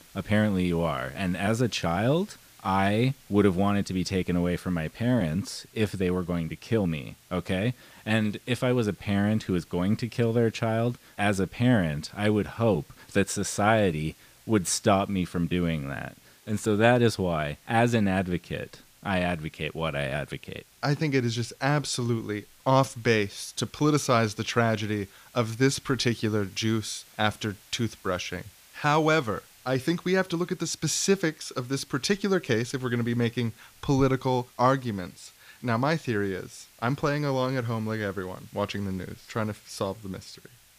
Apparently you are. And as a child, I would have wanted to be taken away from my parents if they were going to kill me, okay? And if I was a parent who was going to kill their child, as a parent, I would hope that society would stop me from doing that. And so that is why, as an advocate, I advocate what I advocate. I think it is just absolutely off base to politicize the tragedy of this particular juice after toothbrushing. However, I think we have to look at the specifics of this particular case if we're going to be making political arguments. Now, my theory is I'm playing along at home like everyone, watching the news, trying to solve the mystery.